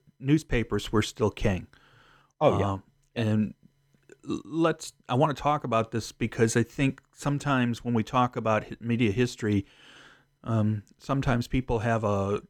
newspapers were still king oh yeah uh, and let's i want to talk about this because i think sometimes when we talk about media history um, sometimes people have a